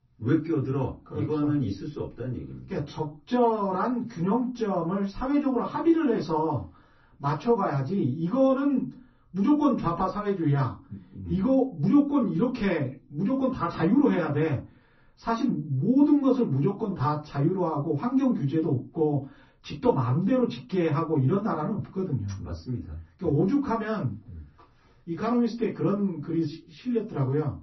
왜 끼어들어 그렇죠. 이거는 있을 수 없다는 얘기입니다 그러니까 적절한 균형점을 사회적으로 합의를 해서 맞춰가야지 이거는 무조건 좌파사회주의야 음. 이거 무조건 이렇게 무조건 다 자유로 해야 돼 사실 모든 것을 무조건 다 자유로 하고 환경 규제도 없고 집도 마음대로 짓게 하고 이런 나라는 없거든요. 맞습니다. 그러니까 오죽하면 음. 이카노미스트에 그런 글이 실렸더라고요.